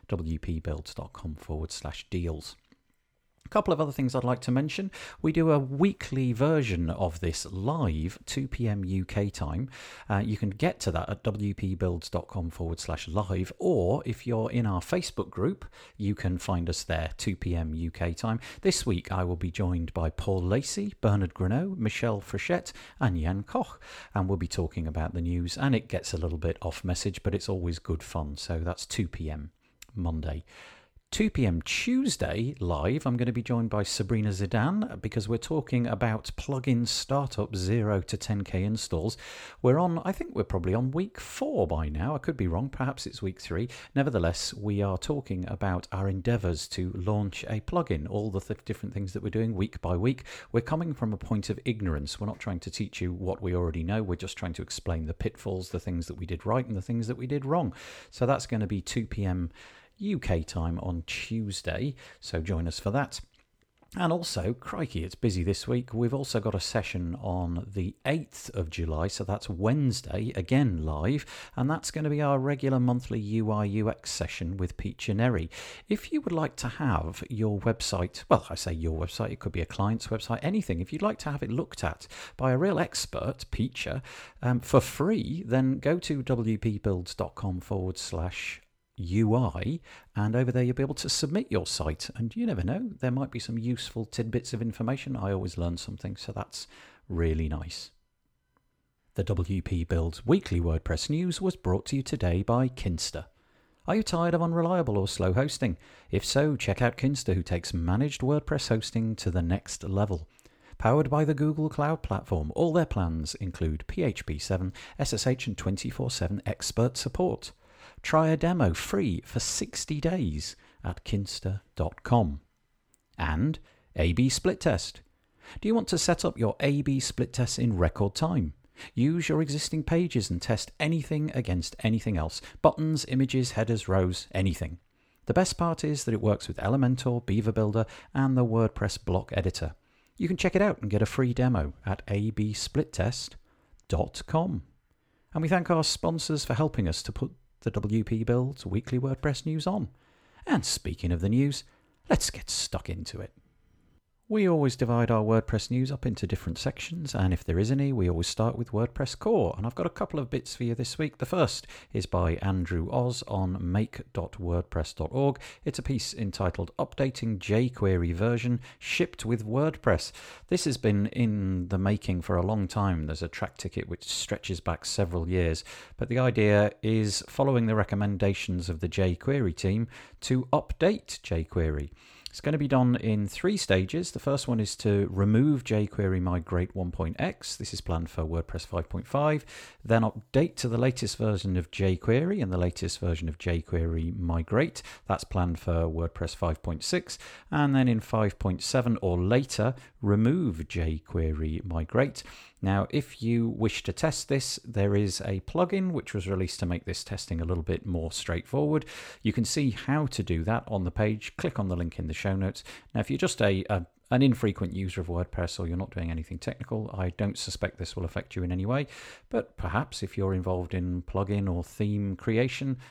wpbuild.com forward slash deals a couple of other things I'd like to mention. We do a weekly version of this live, 2 p.m. UK time. Uh, you can get to that at wpbuilds.com forward slash live. Or if you're in our Facebook group, you can find us there, 2 p.m. UK time. This week, I will be joined by Paul Lacey, Bernard Grenot, Michelle Frechette, and Jan Koch. And we'll be talking about the news. And it gets a little bit off message, but it's always good fun. So that's 2 p.m. Monday. 2 p.m. Tuesday live. I'm going to be joined by Sabrina Zidane because we're talking about plugin startup 0 to 10k installs. We're on, I think we're probably on week four by now. I could be wrong. Perhaps it's week three. Nevertheless, we are talking about our endeavors to launch a plugin, all the th- different things that we're doing week by week. We're coming from a point of ignorance. We're not trying to teach you what we already know. We're just trying to explain the pitfalls, the things that we did right, and the things that we did wrong. So that's going to be 2 p.m. UK time on Tuesday, so join us for that. And also, crikey, it's busy this week. We've also got a session on the eighth of July, so that's Wednesday again, live, and that's going to be our regular monthly UI/UX session with Peach and If you would like to have your website—well, I say your website—it could be a client's website, anything—if you'd like to have it looked at by a real expert, Pecha, um, for free, then go to wpbuilds.com forward slash ui and over there you'll be able to submit your site and you never know there might be some useful tidbits of information i always learn something so that's really nice the wp build's weekly wordpress news was brought to you today by kinster are you tired of unreliable or slow hosting if so check out kinster who takes managed wordpress hosting to the next level powered by the google cloud platform all their plans include php 7 ssh and 24 7 expert support try a demo free for 60 days at kinster.com and ab split test do you want to set up your ab split test in record time use your existing pages and test anything against anything else buttons images headers rows anything the best part is that it works with elementor beaver builder and the wordpress block editor you can check it out and get a free demo at absplittest.com and we thank our sponsors for helping us to put the WP builds weekly WordPress news on. And speaking of the news, let's get stuck into it. We always divide our WordPress news up into different sections, and if there is any, we always start with WordPress Core. And I've got a couple of bits for you this week. The first is by Andrew Oz on make.wordpress.org. It's a piece entitled Updating jQuery Version Shipped with WordPress. This has been in the making for a long time. There's a track ticket which stretches back several years, but the idea is following the recommendations of the jQuery team to update jQuery it's going to be done in three stages. The first one is to remove jquery migrate 1.x. This is planned for WordPress 5.5. Then update to the latest version of jquery and the latest version of jquery migrate. That's planned for WordPress 5.6 and then in 5.7 or later remove jquery migrate. Now, if you wish to test this, there is a plugin which was released to make this testing a little bit more straightforward. You can see how to do that on the page. Click on the link in the notes. Now if you're just a, a an infrequent user of WordPress or you're not doing anything technical, I don't suspect this will affect you in any way, but perhaps if you're involved in plugin or theme creation,